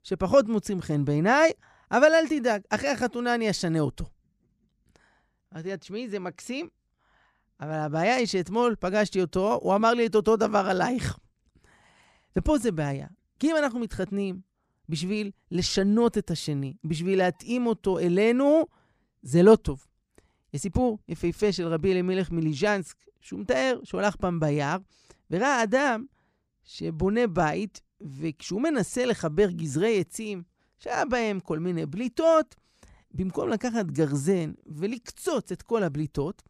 שפחות מוצאים חן בעיניי, אבל אל תדאג, אחרי החתונה אני אשנה אותו. אמרתי לה, תשמעי, זה מקסים, אבל הבעיה היא שאתמול פגשתי אותו, הוא אמר לי את אותו דבר עלייך. ופה זה בעיה. כי אם אנחנו מתחתנים, בשביל לשנות את השני, בשביל להתאים אותו אלינו, זה לא טוב. יש סיפור יפהפה של רבי אלימלך מליז'נסק, שהוא מתאר שהולך פעם ביער, וראה אדם שבונה בית, וכשהוא מנסה לחבר גזרי עצים שהיה בהם כל מיני בליטות, במקום לקחת גרזן ולקצוץ את כל הבליטות,